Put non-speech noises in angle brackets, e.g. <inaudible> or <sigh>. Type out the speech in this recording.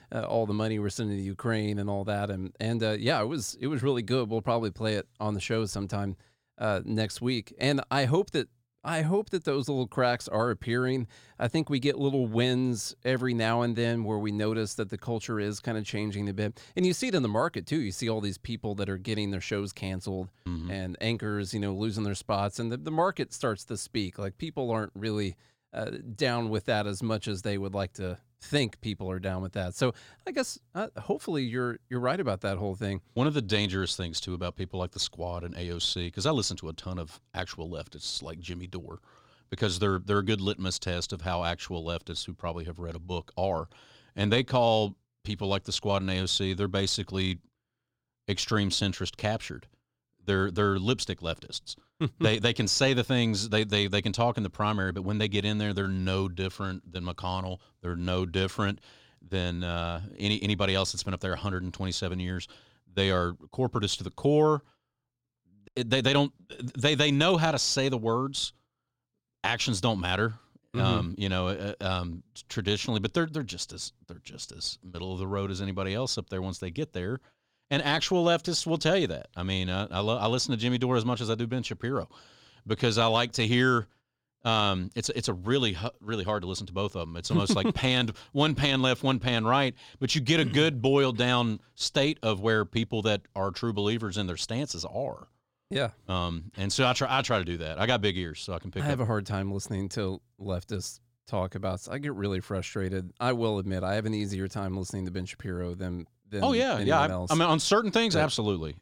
Uh, all the money we're sending to Ukraine and all that, and and uh, yeah, it was it was really good. We'll probably play it on the show sometime uh, next week. And I hope that I hope that those little cracks are appearing. I think we get little wins every now and then where we notice that the culture is kind of changing a bit. And you see it in the market too. You see all these people that are getting their shows canceled mm-hmm. and anchors, you know, losing their spots, and the, the market starts to speak. Like people aren't really uh, down with that as much as they would like to. Think people are down with that, so I guess uh, hopefully you're you're right about that whole thing. One of the dangerous things too about people like the Squad and AOC, because I listen to a ton of actual leftists like Jimmy Dore, because they're they're a good litmus test of how actual leftists who probably have read a book are, and they call people like the Squad and AOC they're basically extreme centrist captured. They're, they're lipstick leftists. <laughs> they, they can say the things they, they they can talk in the primary, but when they get in there, they're no different than McConnell. They're no different than uh, any, anybody else that's been up there 127 years. They are corporatists to the core. They, they don't they, they know how to say the words. Actions don't matter, mm-hmm. um, you know, uh, um, traditionally. But they're they're just as they're just as middle of the road as anybody else up there. Once they get there. And actual leftists will tell you that. I mean, I, I, lo- I listen to Jimmy Dore as much as I do Ben Shapiro, because I like to hear. Um, it's it's a really hu- really hard to listen to both of them. It's almost like <laughs> panned, one pan left, one pan right. But you get a good boiled down state of where people that are true believers in their stances are. Yeah. Um. And so I try I try to do that. I got big ears, so I can pick. I have up. a hard time listening to leftists talk about. So I get really frustrated. I will admit I have an easier time listening to Ben Shapiro than. Than oh yeah, yeah. Else. I, I mean, on certain things, yeah. absolutely,